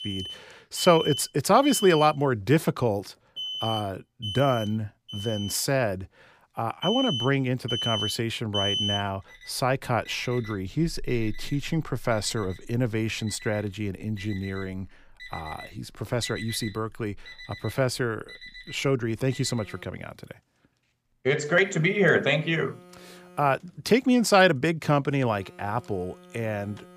so it's it's obviously a lot more difficult uh, done than said. Uh, i want to bring into the conversation right now, Saikat chaudhry. he's a teaching professor of innovation strategy and engineering. Uh, he's a professor at uc berkeley. Uh, professor chaudhry, thank you so much for coming out today. it's great to be here. thank you. Uh, take me inside a big company like Apple and